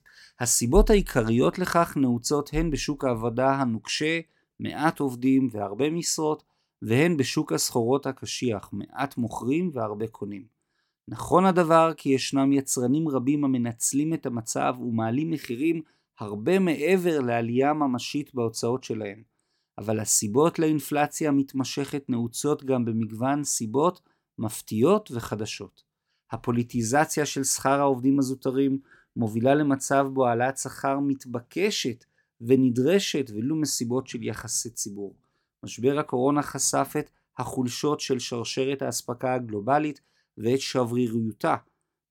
הסיבות העיקריות לכך נעוצות הן בשוק העבודה הנוקשה, מעט עובדים והרבה משרות, והן בשוק הסחורות הקשיח, מעט מוכרים והרבה קונים. נכון הדבר כי ישנם יצרנים רבים המנצלים את המצב ומעלים מחירים הרבה מעבר לעלייה ממשית בהוצאות שלהם. אבל הסיבות לאינפלציה המתמשכת נעוצות גם במגוון סיבות מפתיעות וחדשות. הפוליטיזציה של שכר העובדים הזוטרים מובילה למצב בו העלאת שכר מתבקשת ונדרשת ולו מסיבות של יחסי ציבור. משבר הקורונה חשף את החולשות של שרשרת האספקה הגלובלית ואת שבריריותה.